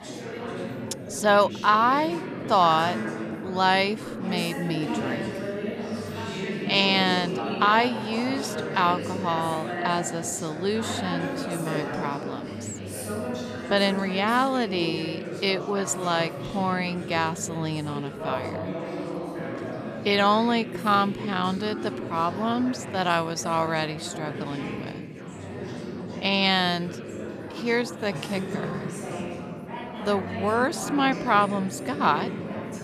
so I thought life made me drink, and I used alcohol as a solution to my problems. But in reality, it was like pouring gasoline on a fire. It only compounded the problems that I was already struggling with. And here's the kicker the worse my problems got,